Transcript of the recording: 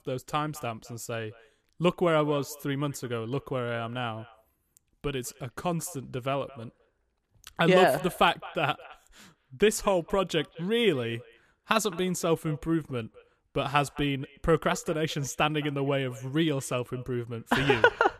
those timestamps and say look where i was three months ago look where i am now but it's a constant development i yeah. love the fact that this whole project really hasn't been self-improvement but has been procrastination standing in the way of real self improvement for you.